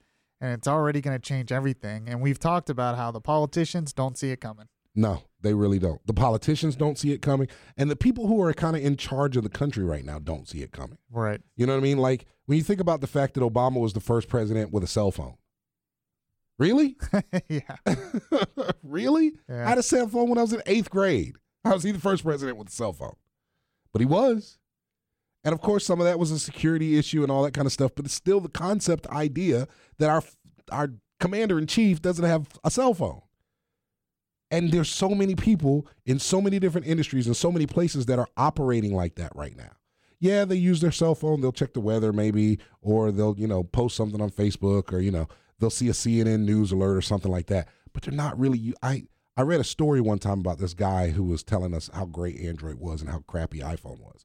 and it's already going to change everything and we've talked about how the politicians don't see it coming. No, they really don't. The politicians don't see it coming and the people who are kind of in charge of the country right now don't see it coming. Right. You know what I mean? Like when you think about the fact that Obama was the first president with a cell phone Really? yeah. really, yeah really? I had a cell phone when I was in eighth grade. I was he the first president with a cell phone, but he was, and of course, some of that was a security issue and all that kind of stuff, but it's still the concept idea that our our commander in chief doesn't have a cell phone, and there's so many people in so many different industries and so many places that are operating like that right now, yeah, they use their cell phone, they'll check the weather maybe, or they'll you know post something on Facebook or you know. They'll see a CNN news alert or something like that, but they're not really. I I read a story one time about this guy who was telling us how great Android was and how crappy iPhone was,